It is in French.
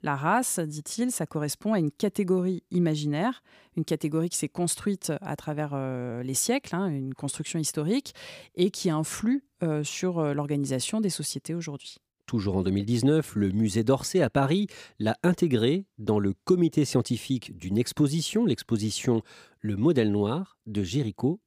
La race, dit-il, ça correspond à une catégorie imaginaire, une catégorie qui s'est construite à travers les siècles, une construction historique, et qui influe sur l'organisation des sociétés aujourd'hui toujours en 2019, le musée d'Orsay à Paris l'a intégré dans le comité scientifique d'une exposition, l'exposition Le modèle noir de Géricault